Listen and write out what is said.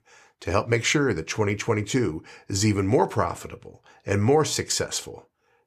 To help make sure that 2022 is even more profitable and more successful